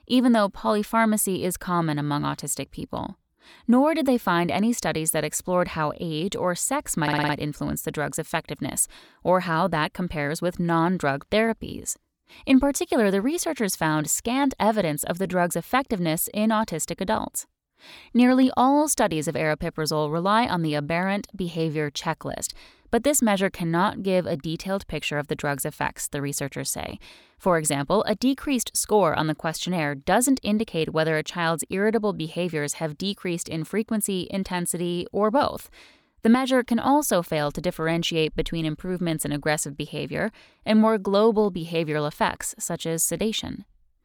even though polypharmacy is common among autistic people nor did they find any studies that explored how age or sex might influence the drug's effectiveness or how that compares with non-drug therapies in particular the researchers found scant evidence of the drug's effectiveness in autistic adults nearly all studies of aripiprazole rely on the aberrant behavior checklist but this measure cannot give a detailed picture of the drug's effects, the researchers say. For example, a decreased score on the questionnaire doesn't indicate whether a child's irritable behaviors have decreased in frequency, intensity, or both. The measure can also fail to differentiate between improvements in aggressive behavior and more global behavioral effects, such as sedation.